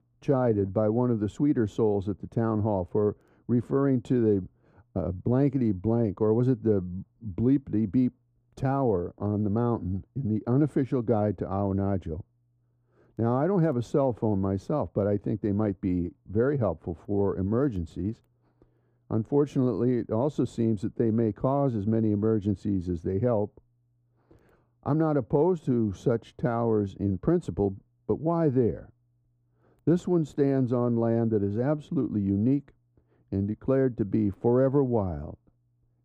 chided by one of the sweeter souls at the town hall for referring to the uh, blankety blank, or was it the bleepy beep tower on the mountain in the unofficial guide to Aonajo. Now I don't have a cell phone myself, but I think they might be very helpful for emergencies. Unfortunately, it also seems that they may cause as many emergencies as they help. I'm not opposed to such towers in principle, but why there? This one stands on land that is absolutely unique and declared to be forever wild,